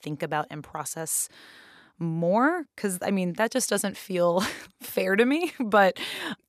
think about and process more? Because, I mean, that just doesn't feel fair to me. But